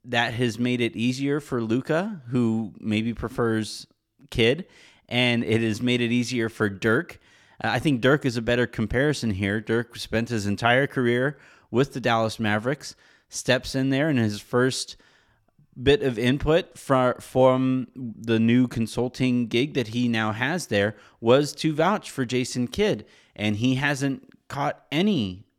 that has made it easier for luca, who maybe prefers, Kid, and it has made it easier for Dirk. I think Dirk is a better comparison here. Dirk spent his entire career with the Dallas Mavericks. Steps in there, and his first bit of input from the new consulting gig that he now has there was to vouch for Jason Kidd, and he hasn't caught any